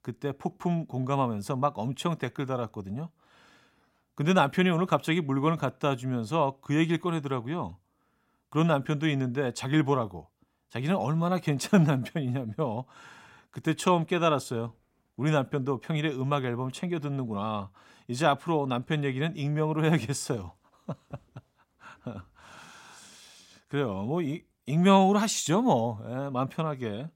그때 폭풍 공감하면서 막 엄청 댓글 달았거든요. 근데 남편이 오늘 갑자기 물건을 갖다 주면서 그 얘기를 꺼내더라고요. 그런 남편도 있는데 자기를 보라고. 자기는 얼마나 괜찮은 남편이냐며 그때 처음 깨달았어요. 우리 남편도 평일에 음악 앨범 챙겨 듣는구나. 이제 앞으로 남편 얘기는 익명으로 해야겠어요. 그래요. 뭐 이, 익명으로 하시죠. 뭐 네, 마음 편하게.